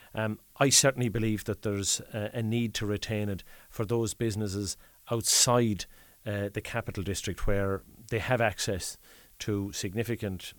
Um, I certainly believe that there's a, a need to retain it for those businesses outside uh, the capital district where. They have access to significant